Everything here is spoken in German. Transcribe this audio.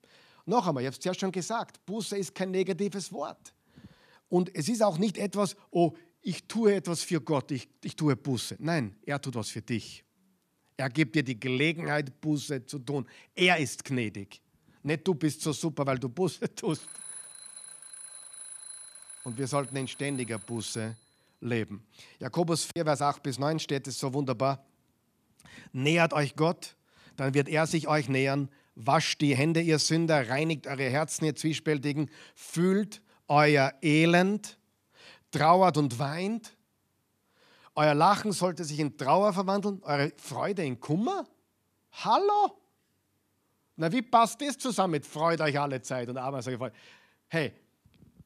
Noch einmal, ich habe es ja schon gesagt: Buße ist kein negatives Wort. Und es ist auch nicht etwas, oh, ich tue etwas für Gott, ich ich tue Buße. Nein, er tut was für dich. Er gibt dir die Gelegenheit, Buße zu tun. Er ist gnädig. Nicht du bist so super, weil du Buße tust. Und wir sollten in ständiger Buße leben. Jakobus 4, Vers 8 bis 9 steht es so wunderbar. Nähert euch Gott, dann wird er sich euch nähern. Wascht die Hände, ihr Sünder, reinigt eure Herzen, ihr Zwiespältigen, fühlt euer Elend, trauert und weint. Euer Lachen sollte sich in Trauer verwandeln, eure Freude in Kummer. Hallo? Na, wie passt das zusammen mit Freut euch alle Zeit und Abendsage Hey,